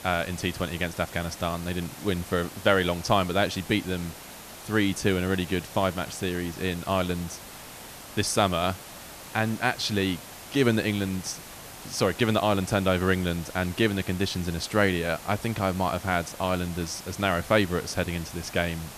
uh, in T20 against Afghanistan. They didn't win for a very long time, but they actually beat them three-two in a really good five-match series in Ireland this summer. And actually, given that England, sorry, given that Ireland turned over England, and given the conditions in Australia, I think I might have had Ireland as as narrow favourites heading into this game.